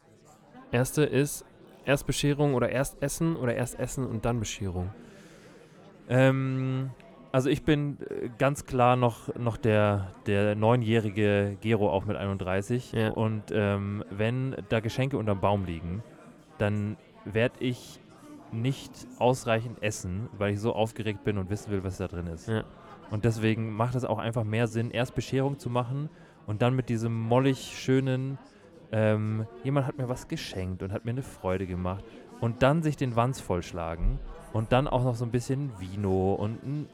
Erste ist: erst Bescherung oder erst Essen oder erst Essen und dann Bescherung? Ähm, also, ich bin ganz klar noch, noch der neunjährige der Gero, auch mit 31. Ja. Und ähm, wenn da Geschenke unterm Baum liegen, dann werde ich nicht ausreichend essen, weil ich so aufgeregt bin und wissen will, was da drin ist. Ja. Und deswegen macht es auch einfach mehr Sinn, erst Bescherung zu machen und dann mit diesem mollig schönen, ähm, jemand hat mir was geschenkt und hat mir eine Freude gemacht und dann sich den Wanz vollschlagen und dann auch noch so ein bisschen Vino und,